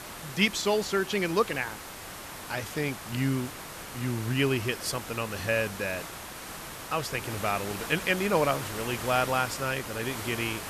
deep soul searching and looking at. I think you you really hit something on the head that. I was thinking about it a little bit, and, and you know what? I was really glad last night that I didn't get any,